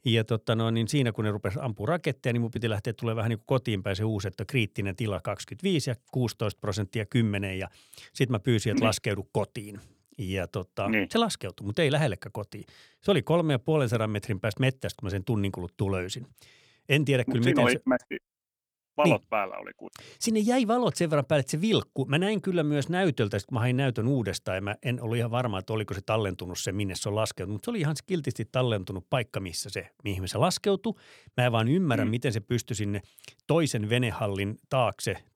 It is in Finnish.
ja tuota no, niin siinä kun ne rupesi ampua raketteja, niin mun piti lähteä tulemaan vähän niin kuin kotiin päin se uusi, että kriittinen tila 25 ja 16 prosenttia 10 sitten mä pyysin, että mm. laskeudu kotiin. Ja tota, niin. mut se laskeutui, mutta ei lähellekään kotiin. Se oli kolme ja metrin päästä mettästä, kun mä sen tunnin kulut löysin. En tiedä mut kyllä, siinä miten oli... se valot päällä oli niin, Sinne jäi valot sen verran päälle, että se vilkku. Mä näin kyllä myös näytöltä, että mä hain näytön uudestaan ja mä en ollut ihan varma, että oliko se tallentunut se, minne se on laskeutunut. Mutta se oli ihan kiltisti tallentunut paikka, missä se mihin se laskeutui. Mä en vaan ymmärrä, hmm. miten se pystyi sinne toisen venehallin taakse